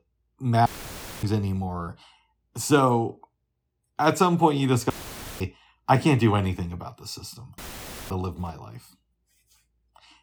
mass shootings anymore. So at some point, you just got I can't do anything about the system. to live my life